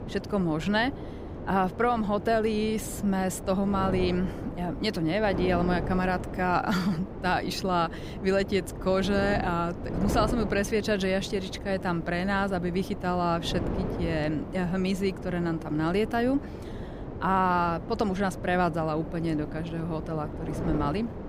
všetko možné. A v prvom hoteli sme z toho mali, ja, mne to nevadí, ale moja kamarátka, tá išla vyletieť z kože a t- musela som ju presviečať, že jašterička je tam pre nás, aby vychytala všetky tie hmyzy, ktoré nám tam nalietajú. A potom už nás prevádzala úplne do každého hotela, ktorý sme mali.